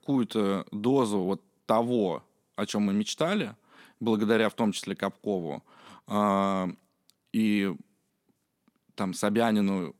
дозу вот того, о чем мы мечтали, благодаря в том числе Капкову, э- и там собянину